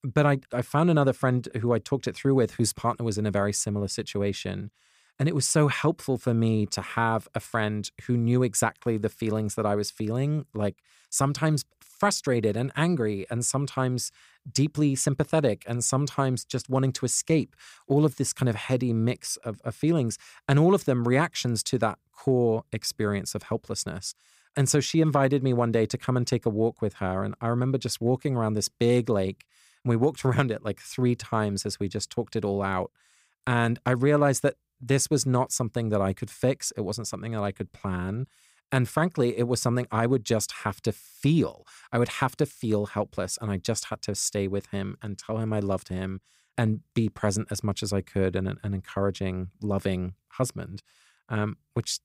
but I, I found another friend who i talked it through with whose partner was in a very similar situation and it was so helpful for me to have a friend who knew exactly the feelings that I was feeling, like sometimes frustrated and angry, and sometimes deeply sympathetic, and sometimes just wanting to escape all of this kind of heady mix of, of feelings and all of them reactions to that core experience of helplessness. And so she invited me one day to come and take a walk with her. And I remember just walking around this big lake. And we walked around it like three times as we just talked it all out. And I realized that. This was not something that I could fix. It wasn't something that I could plan. And frankly, it was something I would just have to feel. I would have to feel helpless. And I just had to stay with him and tell him I loved him and be present as much as I could and an encouraging, loving husband. Um, which